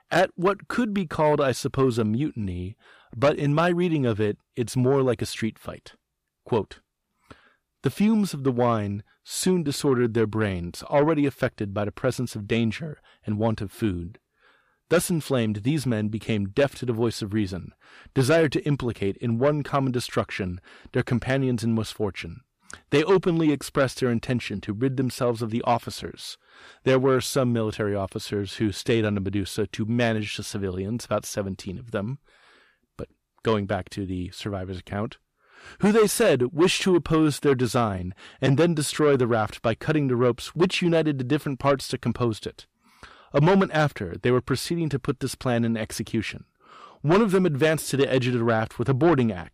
at what could be called, i suppose, a mutiny, but in my reading of it, it's more like a street fight: Quote, "the fumes of the wine soon disordered their brains, already affected by the presence of danger and want of food. Thus inflamed, these men became deaf to the voice of reason, desired to implicate in one common destruction their companions in misfortune. They openly expressed their intention to rid themselves of the officers. There were some military officers who stayed on the Medusa to manage the civilians, about seventeen of them, but going back to the survivors' account, who they said wished to oppose their design, and then destroy the raft by cutting the ropes which united the different parts that composed it. A moment after they were proceeding to put this plan in execution. One of them advanced to the edge of the raft with a boarding